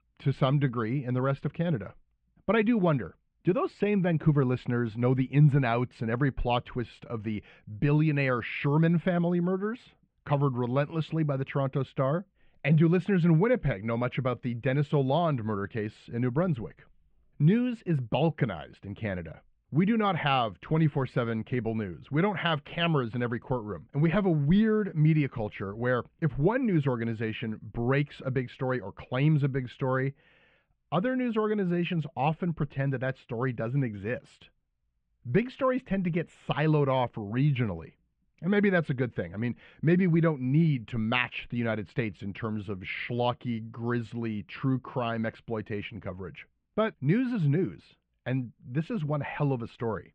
to some degree in the rest of Canada. But I do wonder, do those same Vancouver listeners know the ins and outs and every plot twist of the billionaire Sherman family murders covered relentlessly by the Toronto Star? And do listeners in Winnipeg know much about the Dennis Oland murder case in New Brunswick? News is Balkanized in Canada. We do not have 24/7 cable news. We don't have cameras in every courtroom. And we have a weird media culture where if one news organization breaks a big story or claims a big story, other news organizations often pretend that that story doesn't exist. Big stories tend to get siloed off regionally. And maybe that's a good thing. I mean, maybe we don't need to match the United States in terms of schlocky, grisly, true crime exploitation coverage. But news is news. And this is one hell of a story.